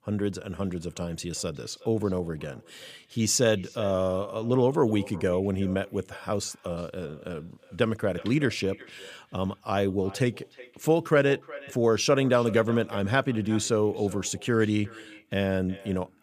Hundreds and hundreds of times he has said this over and over again. He said uh, a little over a week ago when he met with the House uh, a, a Democratic leadership, um, "I will take full credit for shutting down the government. I'm happy to do so over security, and you know